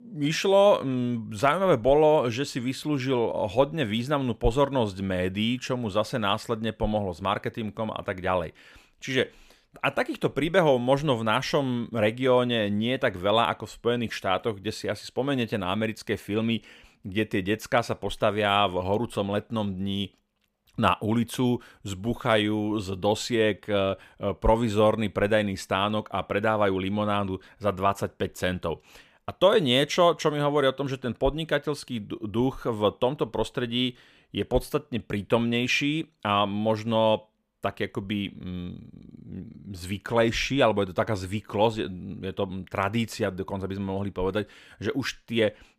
išlo, zaujímavé bolo, že si vyslúžil hodne významnú pozornosť médií, čo mu zase následne pomohlo s marketingom a tak ďalej. Čiže a takýchto príbehov možno v našom regióne nie je tak veľa ako v Spojených štátoch, kde si asi spomenete na americké filmy, kde tie decka sa postavia v horúcom letnom dni na ulicu, zbuchajú z dosiek provizorný predajný stánok a predávajú limonádu za 25 centov. A to je niečo, čo mi hovorí o tom, že ten podnikateľský duch v tomto prostredí je podstatne prítomnejší a možno tak akoby zvyklejší, alebo je to taká zvyklosť, je to tradícia, dokonca by sme mohli povedať, že už tie